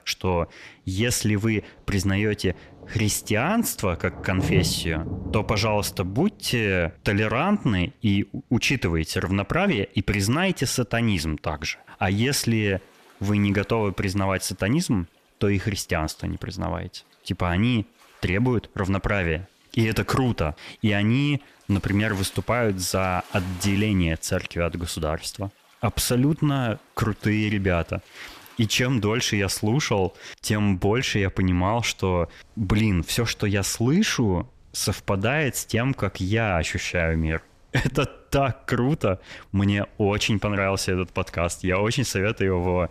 что если вы признаете христианство как конфессию, то, пожалуйста, будьте толерантны и учитывайте равноправие и признайте сатанизм также. А если вы не готовы признавать сатанизм, то и христианство не признавайте. Типа они требуют равноправия. И это круто. И они, например, выступают за отделение церкви от государства. Абсолютно крутые ребята. И чем дольше я слушал, тем больше я понимал, что, блин, все, что я слышу, совпадает с тем, как я ощущаю мир. Это так круто! Мне очень понравился этот подкаст. Я очень советую его